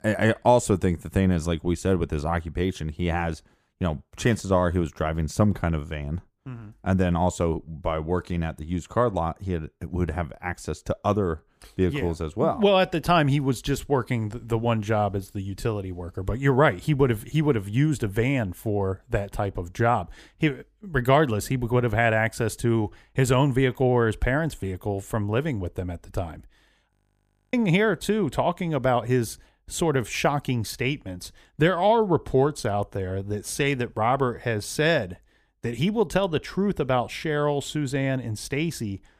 I also think the thing is, like we said, with his occupation, he has you know chances are he was driving some kind of van. Mm-hmm. And then also by working at the used car lot, he had, would have access to other vehicles yeah. as well. Well, at the time, he was just working the, the one job as the utility worker. But you're right; he would have he would have used a van for that type of job. He, regardless, he would have had access to his own vehicle or his parents' vehicle from living with them at the time. thing here, too, talking about his sort of shocking statements, there are reports out there that say that Robert has said that he will tell the truth about Cheryl, Suzanne and Stacy